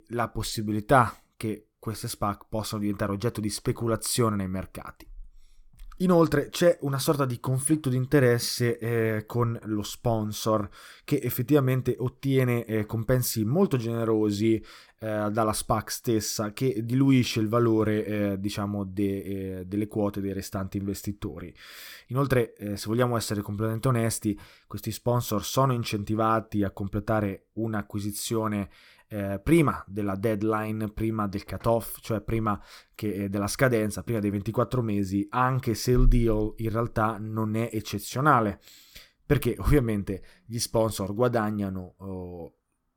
la possibilità che queste SPAC possono diventare oggetto di speculazione nei mercati. Inoltre c'è una sorta di conflitto di interesse eh, con lo sponsor che effettivamente ottiene eh, compensi molto generosi eh, dalla SPAC stessa che diluisce il valore eh, diciamo, de, eh, delle quote dei restanti investitori. Inoltre, eh, se vogliamo essere completamente onesti, questi sponsor sono incentivati a completare un'acquisizione eh, prima della deadline, prima del cut-off, cioè prima che, eh, della scadenza, prima dei 24 mesi, anche se il deal in realtà non è eccezionale. Perché ovviamente gli sponsor guadagnano